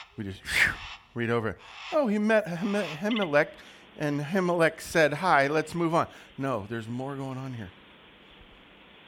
we just whew, read over oh he met, he met him elect. And Ahimelech said, Hi, let's move on. No, there's more going on here.